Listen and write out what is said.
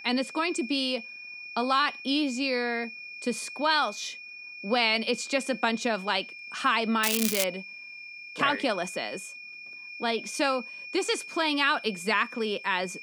And it's going to be a lot easier to squelch when it's just a bunch of like high-minded. Calculuses. Right. Like, so this is playing out exactly as